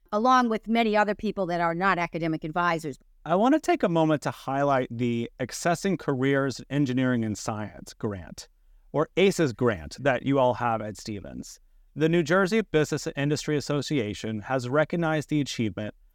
along with many other people that are not academic advisors I want to take a moment to highlight the Accessing Careers, Engineering, and Science Grant, or ACES Grant, that you all have at Stevens. The New Jersey Business and Industry Association has recognized the achievement